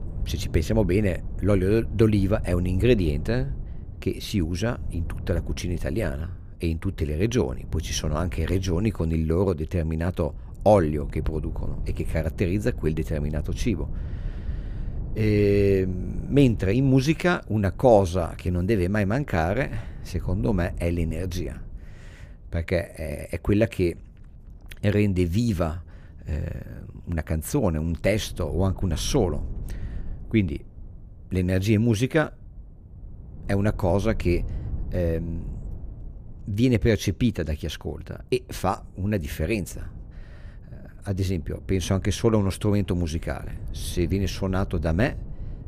se ci pensiamo bene, l'olio d'oliva è un ingrediente che si usa in tutta la cucina italiana e in tutte le regioni, poi ci sono anche regioni con il loro determinato olio che producono e che caratterizza quel determinato cibo. E, mentre in musica una cosa che non deve mai mancare, secondo me, è l'energia, perché è, è quella che rende viva eh, una canzone, un testo o anche un assolo. Quindi l'energia in musica è una cosa che eh, viene percepita da chi ascolta e fa una differenza. Ad esempio penso anche solo a uno strumento musicale, se viene suonato da me